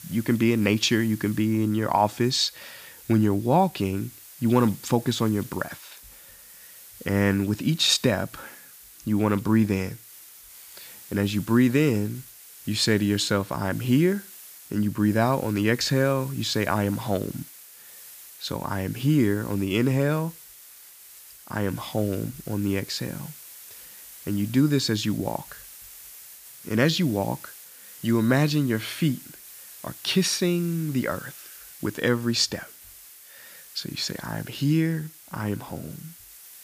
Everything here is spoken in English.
you can be in nature, you can be in your office. When you're walking, you want to focus on your breath. And with each step, you want to breathe in. And as you breathe in, you say to yourself, "I'm here." And you breathe out on the exhale, you say, I am home. So I am here on the inhale, I am home on the exhale. And you do this as you walk. And as you walk, you imagine your feet are kissing the earth with every step. So you say, I am here, I am home.